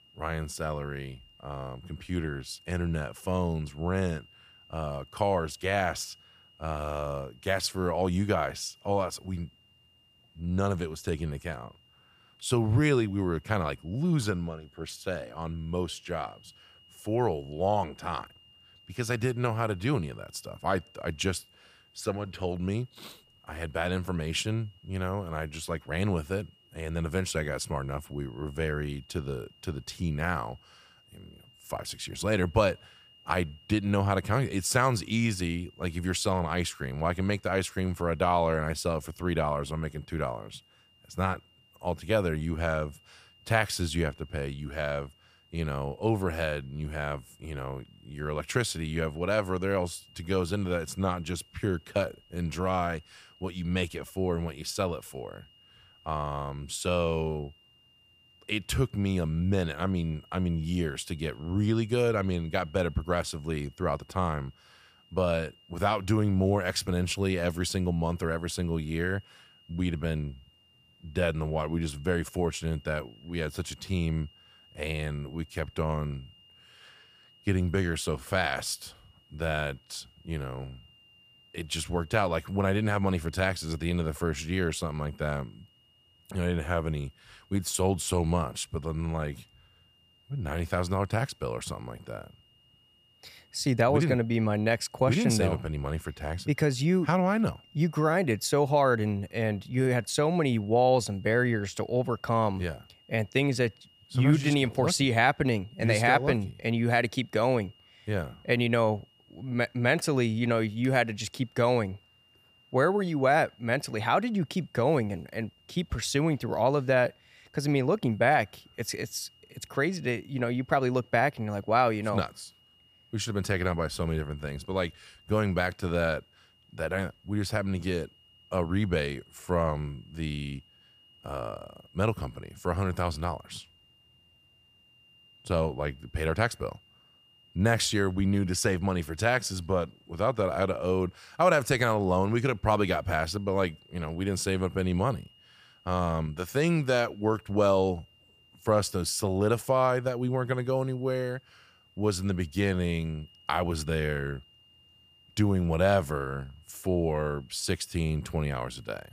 Ryan's salary, um, computers, internet, phones, rent, uh, cars, gas, uh, gas for all you guys. All that we, none of it was taken into account. So really, we were kind of like losing money per se on most jobs for a long time because I didn't know how to do any of that stuff. I, I just someone told me I had bad information, you know, and I just like ran with it. And then eventually, I got smart enough. We were very to the to the T now, five six years later. But I didn't know how to count. It sounds easy, like if you're selling ice cream. Well, I can make the ice cream for a dollar and I sell it for three dollars. I'm making two dollars. It's not altogether you have taxes you have to pay you have you know overhead and you have you know your electricity you have whatever there else to goes into that it's not just pure cut and dry what you make it for and what you sell it for um, so it took me a minute i mean i mean years to get really good i mean got better progressively throughout the time but without doing more exponentially every single month or every single year we'd have been Dead in the water. We just very fortunate that we had such a team, and we kept on getting bigger so fast that you know it just worked out. Like when I didn't have money for taxes at the end of the first year or something like that, and I didn't have any. We'd sold so much, but then like, ninety thousand dollar tax bill or something like that. See that we was going to be my next question. did you save though. up any money for taxes because you. How do I know? You grinded so hard and and you had so many walls and barriers to overcome. Yeah. And things that Sometimes you didn't even foresee lucky. happening, and you're they happened, and you had to keep going. Yeah. And you know, me- mentally, you know, you had to just keep going. Where were you at mentally? How did you keep going and and keep pursuing through all of that? Because I mean, looking back, it's it's it's crazy that you know. You probably look back and you are like, wow, you know. It's nuts we should have been taken out by so many different things but like going back to that that I, we just happened to get a rebate from the uh, metal company for a hundred thousand dollars so like we paid our tax bill next year we knew to save money for taxes but without that i'd have owed i would have taken out a loan we could have probably got past it but like you know we didn't save up any money um, the thing that worked well for us to solidify that we weren't going to go anywhere was in the beginning i was there doing whatever for 16 20 hours a day